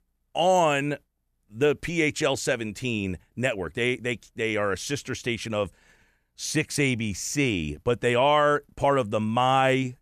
on the PHL17 network they they they are a sister station of 6ABC but they are part of the my